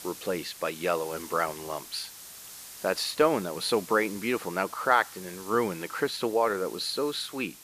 replaced by yellow and brown lumps. That stone that was so bright and beautiful, now cracked and in ruin, the crystal water that was so sweet,